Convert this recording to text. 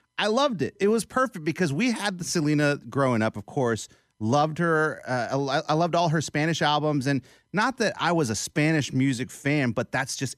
I loved it. It was perfect because we had the Selena growing up, of course. Loved her uh, I loved all her Spanish albums and not that I was a Spanish music fan, but that's just